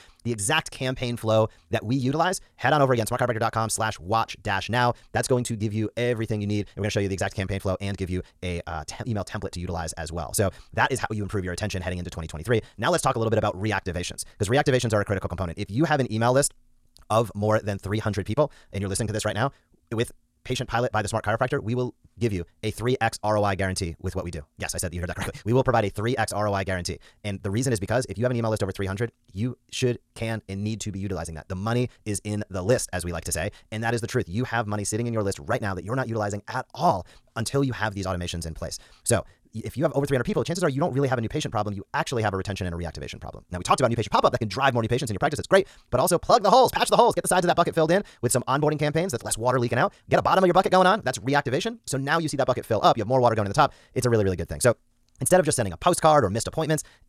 the exact campaign flow that we utilize head on over again smartcardbreaker.com watch dash now that's going to give you everything you need and we're going to show you the exact campaign flow and give you a uh, te- email template to utilize as well so that is how you improve your attention heading into 2023 now let's talk a little bit about reactivations because reactivations are a critical component if you have an email list of more than 300 people and you're listening to this right now, with Patient Pilot by the Smart Chiropractor, we will give you a 3x ROI guarantee with what we do. Yes, I said you heard that correctly. We will provide a 3x ROI guarantee. And the reason is because if you have an email list over 300, you should, can, and need to be utilizing that. The money is in the list, as we like to say. And that is the truth. You have money sitting in your list right now that you're not utilizing at all until you have these automations in place. So, if you have over 300 people, chances are you don't really have a new patient problem. You actually have a retention and a reactivation problem. Now, we talked about new patient pop up that can drive more new patients in your practice. That's great but also plug the holes, patch the holes, get the sides of that bucket filled in with some onboarding campaigns that's less water leaking out, get a bottom of your bucket going on, that's reactivation. So now you see that bucket fill up, you have more water going in the top. It's a really really good thing. So instead of just sending a postcard or missed appointments,